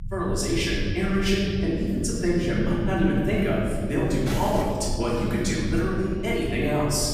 fertilization, aeration, and even some things you might not even think of. They'll do all of it, while well, you can do literally anything else.